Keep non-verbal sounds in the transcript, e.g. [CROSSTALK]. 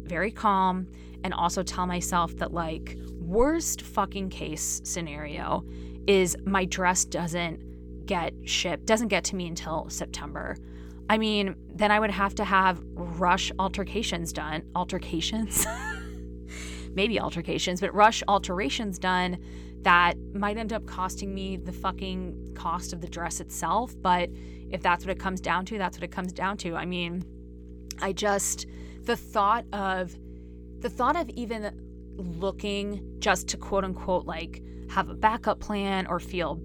very calm and also tell myself that, like, worst fucking case scenario is my dress doesn't get shipped, doesn't get to me until September. I mean, then I would have to have rush altercations done, altercations, [LAUGHS] maybe altercations, but rush alterations done that might end up costing me the fucking. Cost of the dress itself, but if that's what it comes down to, that's what it comes down to. I mean, I just the thought of the thought of even looking just to quote unquote like have a backup plan or feel